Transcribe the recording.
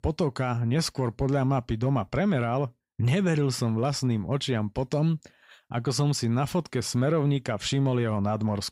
potoka, neskôr podľa mapy doma premeral, Neveril som vlastným očiam potom, ako som si na fotke smerovníka všimol jeho